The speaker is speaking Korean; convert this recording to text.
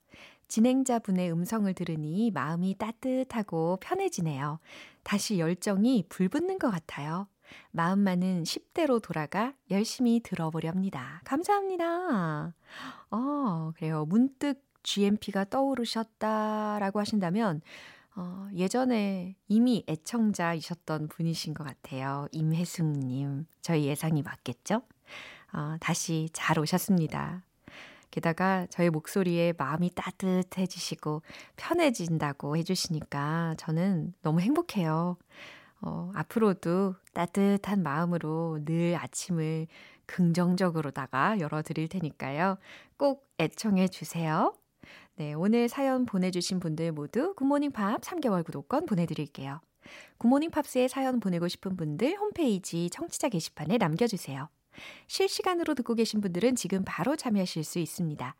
진행자분의 음성을 들으니 마음이 따뜻하고 편해지네요. 다시 열정이 불 붙는 것 같아요. 마음만은 10대로 돌아가 열심히 들어보렵니다 감사합니다 어, 그래요 문득 GMP가 떠오르셨다라고 하신다면 어, 예전에 이미 애청자이셨던 분이신 것 같아요 임혜숙님 저희 예상이 맞겠죠? 어, 다시 잘 오셨습니다 게다가 저의 목소리에 마음이 따뜻해지시고 편해진다고 해주시니까 저는 너무 행복해요 어, 앞으로도 따뜻한 마음으로 늘 아침을 긍정적으로다가 열어드릴 테니까요. 꼭 애청해 주세요. 네, 오늘 사연 보내주신 분들 모두 굿모닝팝 3개월 구독권 보내드릴게요. 굿모닝팝스에 사연 보내고 싶은 분들 홈페이지 청취자 게시판에 남겨주세요. 실시간으로 듣고 계신 분들은 지금 바로 참여하실 수 있습니다.